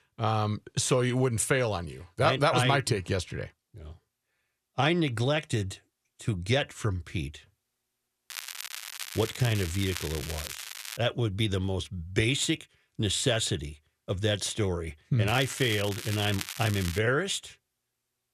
um, so it wouldn't fail on you. That, I, that was I, my take yesterday. Yeah. I neglected to get from Pete what kind of vehicle it was. That would be the most basic necessity of that story. Hmm. And I failed, and I'm, I'm embarrassed